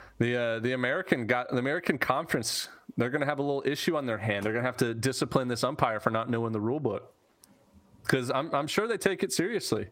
the uh, the American got the American Conference. They're going to have a little issue on their hand. They're going to have to discipline this umpire for not knowing the rule book. Because I'm I'm sure they take it seriously.